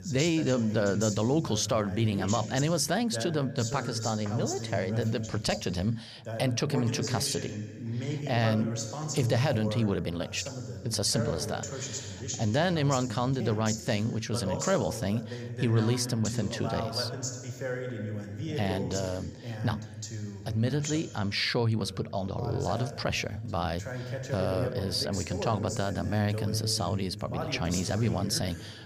They the the the locals started beating him up, and it was thanks to the, the Pakistani military that they protected him and took him into custody. And if they hadn't, he would have been lynched. It's as simple as that. And then Imran Khan did the right thing, which was an incredible thing. He released him within two days. And um, now. Admittedly, I'm sure he was put under a lot of pressure by, uh, his, and we can talk about that, the Americans, the Saudis, probably the Chinese, everyone saying